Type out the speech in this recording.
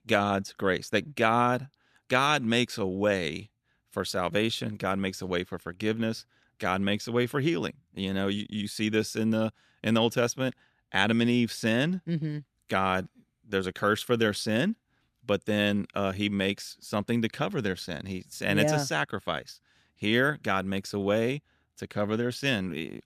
God's grace that God, God makes a way for salvation. God makes a way for forgiveness. God makes a way for healing. You know, you, you see this in the, in the old Testament, Adam and Eve sin, mm-hmm. God, there's a curse for their sin. But then uh, he makes something to cover their sin. He, and yeah. it's a sacrifice. Here, God makes a way to cover their sin.